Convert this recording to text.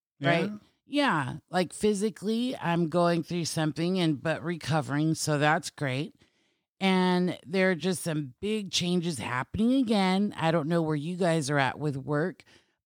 right. Yeah, like physically I'm going through something and but recovering so that's great. And there are just some big changes happening again. I don't know where you guys are at with work,